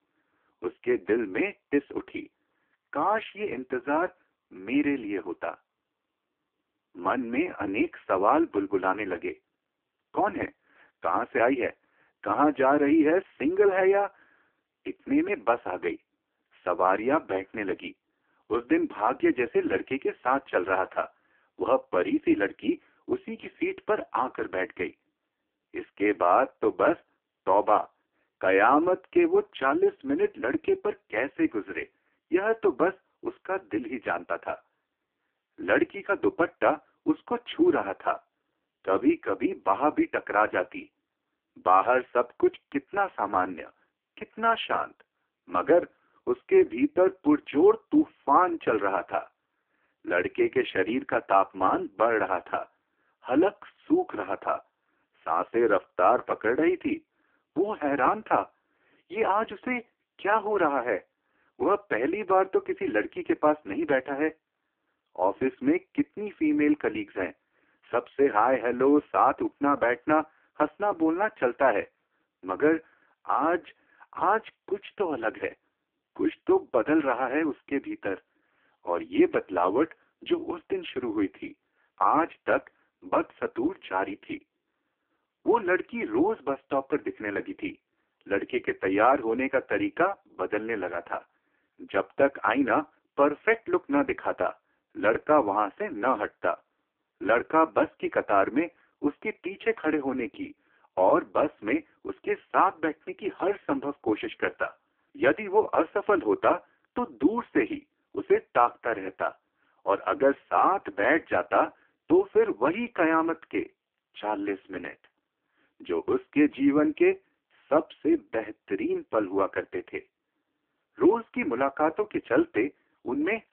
उसके दिल में टिस उठी काश ये इंतजार मेरे लिए होता मन में अनेक सवाल बुलबुलाने लगे कौन है कहां से आई है कहां जा रही है सिंगल है या इतने में बस आ गई सवार बैठने लगी उस दिन भाग्य जैसे लड़के के साथ चल रहा था वह परी सी लड़की उसी की सीट पर आकर बैठ गई इसके बाद तो बस तोबा कयामत के वो चालीस मिनट लड़के पर कैसे गुजरे यह तो बस उसका दिल ही जानता था लड़की का दुपट्टा उसको छू रहा था कभी कभी बाह भी टकरा जाती बाहर सब कुछ कितना सामान्य कितना शांत मगर उसके भीतर पुरजोर तूफान चल रहा था लड़के के शरीर का तापमान बढ़ रहा था हलक सूख रहा था सांसे रफ्तार पकड़ रही थी वो हैरान था ये आज उसे क्या हो रहा है वह पहली बार तो किसी लड़की के पास नहीं बैठा है ऑफिस में कितनी फीमेल कलीग्स हैं सबसे हाय हेलो साथ उठना बैठना हंसना बोलना चलता है मगर आज आज कुछ तो अलग है कुछ तो बदल रहा है उसके भीतर और यह बदलावट जो उस दिन शुरू हुई थी आज तक बदसतूर जारी थी वो लड़की रोज बस स्टॉप पर दिखने लगी थी लड़के के तैयार होने का तरीका बदलने लगा था जब तक आईना परफेक्ट लुक न दिखाता लड़का वहां से न हटता लड़का बस की कतार में उसके पीछे खड़े होने की और बस में उसके साथ बैठने की हर संभव कोशिश करता यदि वह असफल होता तो दूर से ही उसे ताकता रहता और अगर साथ बैठ जाता तो फिर वही कयामत के 40 मिनट जो उसके जीवन के सबसे बेहतरीन पल हुआ करते थे रोज की मुलाकातों के चलते उनमें